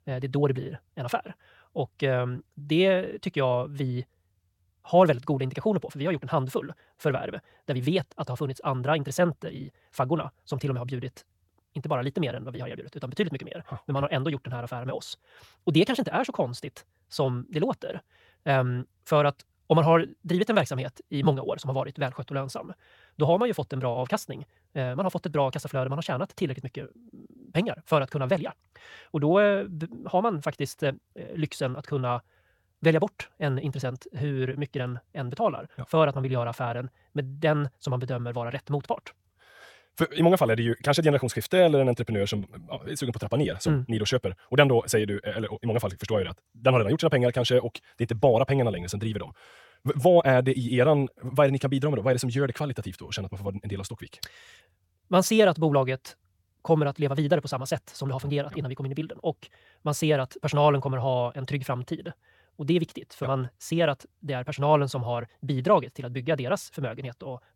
Det är då det blir en affär. Och det tycker jag vi har väldigt goda indikationer på, för vi har gjort en handfull förvärv där vi vet att det har funnits andra intressenter i faggorna som till och med har bjudit inte bara lite mer än vad vi har erbjudit, utan betydligt mycket mer. Aha, okay. Men man har ändå gjort den här affären med oss. Och Det kanske inte är så konstigt som det låter. Um, för att om man har drivit en verksamhet i många år som har varit välskött och lönsam, då har man ju fått en bra avkastning. Man har fått ett bra kassaflöde. Man har tjänat tillräckligt mycket pengar för att kunna välja. och Då har man faktiskt lyxen att kunna välja bort en intressent, hur mycket den än betalar, ja. för att man vill göra affären med den som man bedömer vara rätt motpart. För I många fall är det ju kanske ett generationsskifte eller en entreprenör som ja, är sugen på att trappa ner som mm. ni då köper. Och den då säger du, eller i många fall förstår jag ju det, att den har redan gjort sina pengar kanske och det är inte bara pengarna längre som driver dem. V- vad är det i eran, vad är det ni kan bidra med? då? Vad är det som gör det kvalitativt att känna att man får vara en del av Stockvik? Man ser att bolaget kommer att leva vidare på samma sätt som det har fungerat ja, ja. innan vi kom in i bilden. Och Man ser att personalen kommer att ha en trygg framtid. Och det är viktigt, för ja. man ser att det är personalen som har bidragit till att bygga deras förmögenhet och